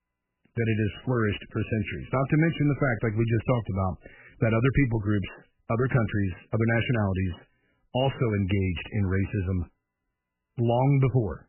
that it has flourished for centuries not to mention the fact like we just talked about that other people groups other countries other nationalities also engaged in racism long before